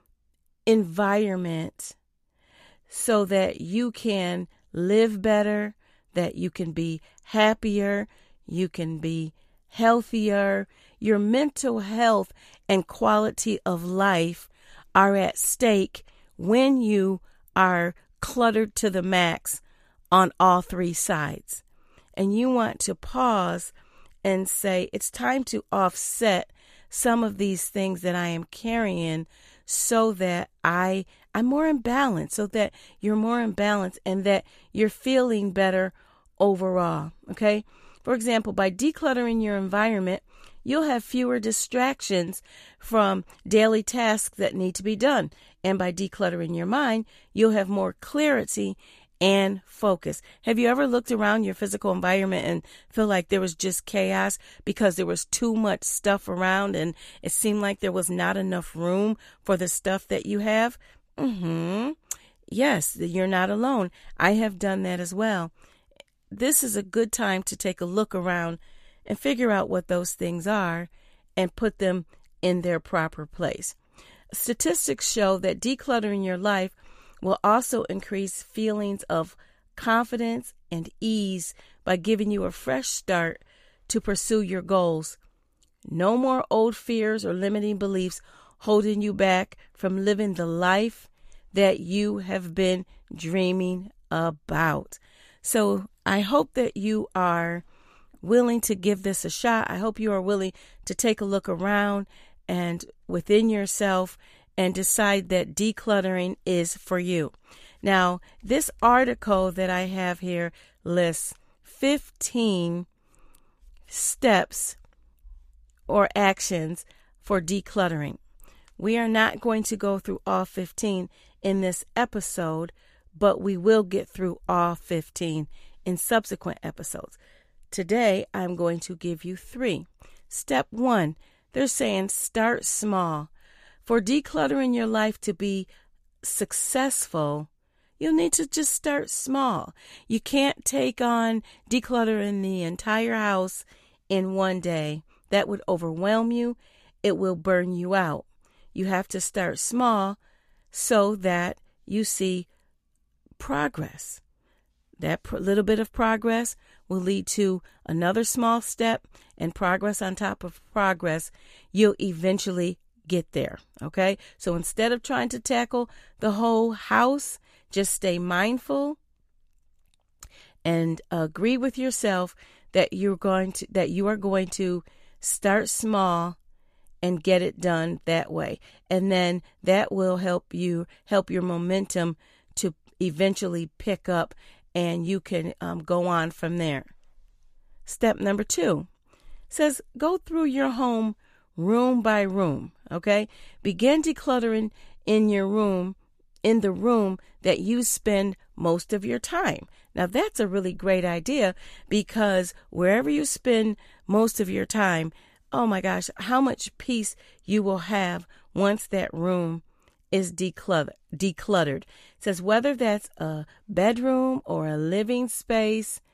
environment so that you can live better, that you can be happier, you can be healthier. Your mental health and quality of life are at stake when you are cluttered to the max on all three sides and you want to pause and say it's time to offset some of these things that i am carrying so that i i'm more in balance so that you're more in balance and that you're feeling better overall okay for example by decluttering your environment you'll have fewer distractions from daily tasks that need to be done and by decluttering your mind, you'll have more clarity and focus. Have you ever looked around your physical environment and feel like there was just chaos because there was too much stuff around and it seemed like there was not enough room for the stuff that you have?-hmm yes, you're not alone. I have done that as well. This is a good time to take a look around and figure out what those things are and put them in their proper place. Statistics show that decluttering your life will also increase feelings of confidence and ease by giving you a fresh start to pursue your goals. No more old fears or limiting beliefs holding you back from living the life that you have been dreaming about. So, I hope that you are willing to give this a shot. I hope you are willing to take a look around. And within yourself, and decide that decluttering is for you. Now, this article that I have here lists 15 steps or actions for decluttering. We are not going to go through all 15 in this episode, but we will get through all 15 in subsequent episodes. Today, I'm going to give you three. Step one. They're saying start small. For decluttering your life to be successful, you'll need to just start small. You can't take on decluttering the entire house in one day. That would overwhelm you, it will burn you out. You have to start small so that you see progress. That pr- little bit of progress will lead to another small step and progress on top of progress you'll eventually get there okay so instead of trying to tackle the whole house just stay mindful and agree with yourself that you're going to that you are going to start small and get it done that way and then that will help you help your momentum to eventually pick up and you can um, go on from there. Step number two says go through your home room by room, okay? Begin decluttering in your room, in the room that you spend most of your time. Now, that's a really great idea because wherever you spend most of your time, oh my gosh, how much peace you will have once that room is declut- decluttered says whether that's a bedroom or a living space.